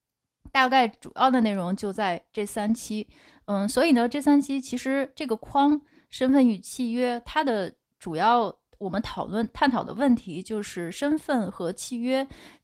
。大概主要的内容就在这三期，嗯，所以呢，这三期其实这个框身份与契约它的主要。我们讨论探讨的问题就是身份和契约